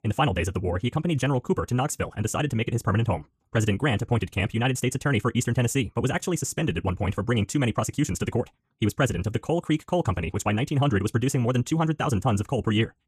In the final days of the war, he accompanied General Cooper to Knoxville and decided to make it his permanent home. President Grant appointed Camp United States Attorney for Eastern Tennessee, but was actually suspended at one point for bringing too many prosecutions to the court. He was president of the Coal Creek Coal Company, which by 1900 was producing more than 200,000 tons of coal per year.